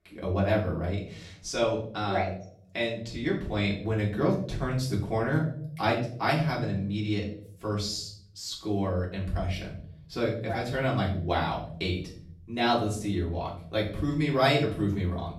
a whatever right so um, right. and to your point when a girl turns the corner i, I have an immediate first score impression so if right. I turn, I'm like, "Wow, eight, now let's see your walk like prove me right or prove me wrong